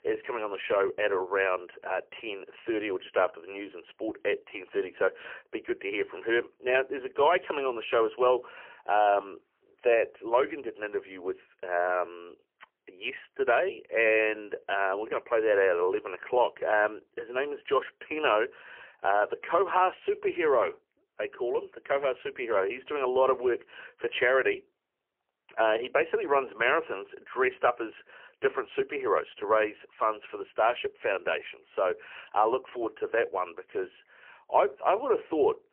is coming on the show at around ten thirty, or just after the news and sport at ten thirty. So, be good to hear from her. Now, there's a guy coming on the show as well um, that Logan did an interview with um, yesterday, and uh, we're going to play that at eleven o'clock. His name is Josh Pino, uh, the Koha superhero. They call him the Koha superhero. He's doing a lot of work for charity. Uh, he basically runs marathons dressed up as different superheroes to raise funds for the Starship Foundation. So I uh, look forward to that one because I, I would have thought